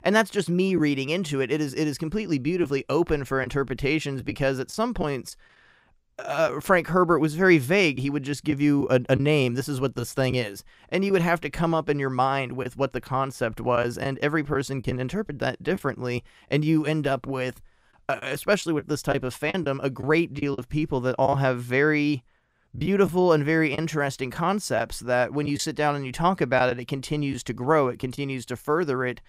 and that's just me reading into it. It is it is completely beautifully open for interpretations because at some points, uh, frank herbert was very vague he would just give you a, a name this is what this thing is and you would have to come up in your mind with what the concept was and every person can interpret that differently and you end up with uh, especially with this type of fandom a great deal of people that all have very beautiful and very interesting concepts that when you sit down and you talk about it it continues to grow it continues to further it